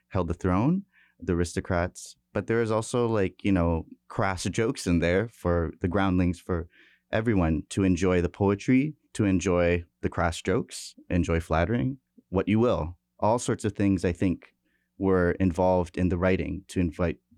held the throne, the aristocrats, but there is also like, you know, crass jokes in there for the groundlings, for everyone to enjoy the poetry, to enjoy the crass jokes, enjoy flattering, what you will. All sorts of things, I think, were involved in the writing to invite